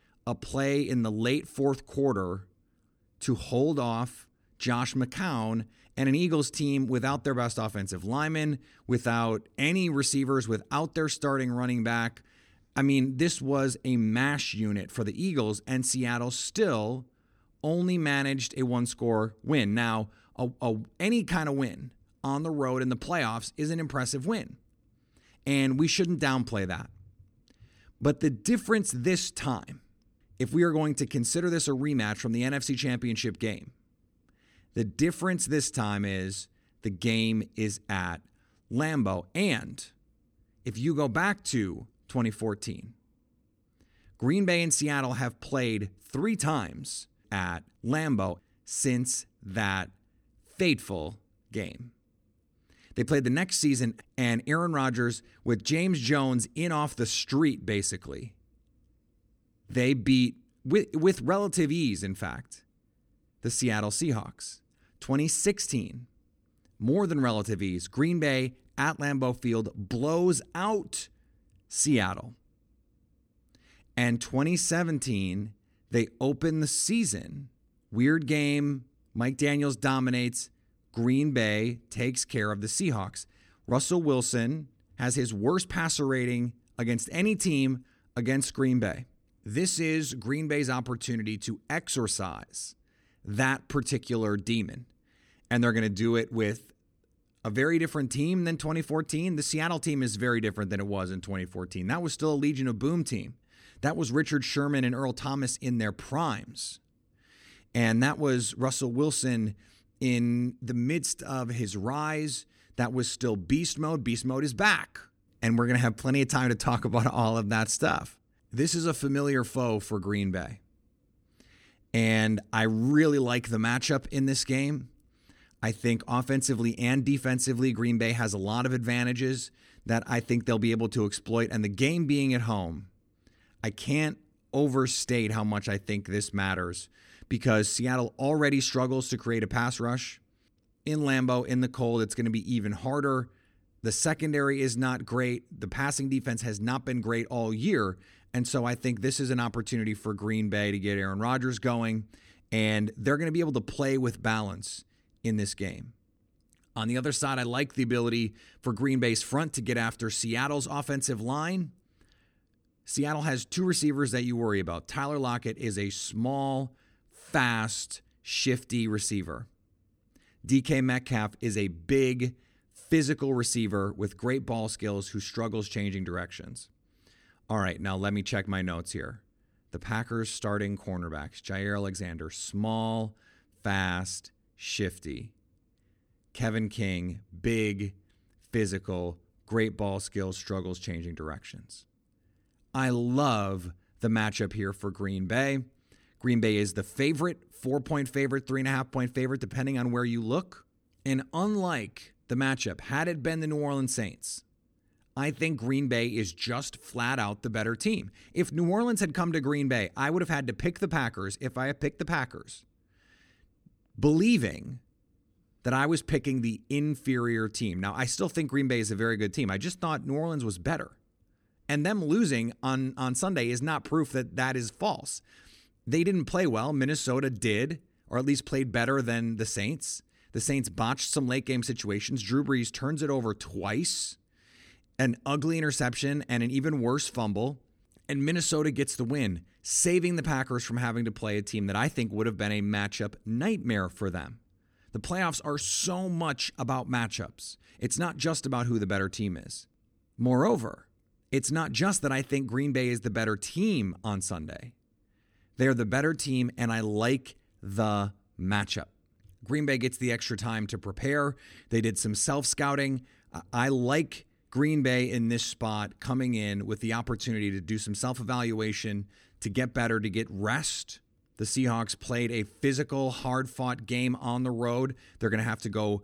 a play in the late fourth quarter to hold off. Josh McCown and an Eagles team without their best offensive lineman, without any receivers, without their starting running back. I mean, this was a mash unit for the Eagles, and Seattle still only managed a one score win. Now, a, a, any kind of win on the road in the playoffs is an impressive win, and we shouldn't downplay that. But the difference this time, if we are going to consider this a rematch from the NFC Championship game, the difference this time is the game is at Lambeau. And if you go back to 2014, Green Bay and Seattle have played three times at Lambeau since that fateful game. They played the next season, and Aaron Rodgers, with James Jones in off the street, basically, they beat with relative ease, in fact, the Seattle Seahawks. 2016, more than relative ease, Green Bay at Lambeau Field blows out Seattle. And 2017, they open the season. Weird game. Mike Daniels dominates. Green Bay takes care of the Seahawks. Russell Wilson has his worst passer rating against any team against Green Bay. This is Green Bay's opportunity to exercise. That particular demon. And they're going to do it with a very different team than 2014. The Seattle team is very different than it was in 2014. That was still a Legion of Boom team. That was Richard Sherman and Earl Thomas in their primes. And that was Russell Wilson in the midst of his rise. That was still Beast Mode. Beast Mode is back. And we're going to have plenty of time to talk about all of that stuff. This is a familiar foe for Green Bay. And I really like the matchup in this game. I think offensively and defensively, Green Bay has a lot of advantages that I think they'll be able to exploit. And the game being at home, I can't overstate how much I think this matters because Seattle already struggles to create a pass rush in Lambeau in the cold. It's going to be even harder. The secondary is not great. The passing defense has not been great all year. And so I think this is an opportunity for Green Bay to get Aaron Rodgers going. And they're going to be able to play with balance in this game. On the other side, I like the ability for Green Bay's front to get after Seattle's offensive line. Seattle has two receivers that you worry about Tyler Lockett is a small, fast, shifty receiver, DK Metcalf is a big receiver. Physical receiver with great ball skills who struggles changing directions. All right, now let me check my notes here. The Packers starting cornerbacks, Jair Alexander, small, fast, shifty. Kevin King, big, physical, great ball skills, struggles changing directions. I love the matchup here for Green Bay. Green Bay is the favorite, four point favorite, three and a half point favorite, depending on where you look. And unlike the matchup, had it been the New Orleans Saints, I think Green Bay is just flat out the better team. If New Orleans had come to Green Bay, I would have had to pick the Packers if I had picked the Packers, believing that I was picking the inferior team. Now, I still think Green Bay is a very good team. I just thought New Orleans was better. And them losing on, on Sunday is not proof that that is false. They didn't play well. Minnesota did, or at least played better than the Saints. The Saints botched some late game situations. Drew Brees turns it over twice, an ugly interception, and an even worse fumble. And Minnesota gets the win, saving the Packers from having to play a team that I think would have been a matchup nightmare for them. The playoffs are so much about matchups. It's not just about who the better team is. Moreover, it's not just that I think Green Bay is the better team on Sunday, they're the better team, and I like the matchup. Green Bay gets the extra time to prepare. They did some self scouting. I like Green Bay in this spot coming in with the opportunity to do some self evaluation, to get better, to get rest. The Seahawks played a physical, hard fought game on the road. They're going to have to go,